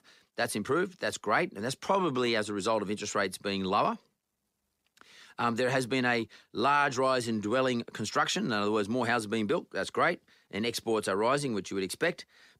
That's improved. That's great, and that's probably as a result of interest rates being lower. Um, there has been a large rise in dwelling construction. In other words, more houses being built. That's great, and exports are rising, which you would expect.